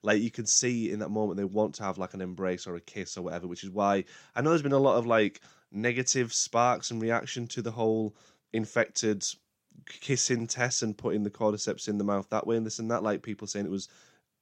like, you can see in that moment, they want to have, like, an embrace or a kiss or whatever, which is why I know there's been a lot of, like, negative sparks and reaction to the whole infected kissing test and putting the cordyceps in the mouth that way and this and that. Like, people saying it was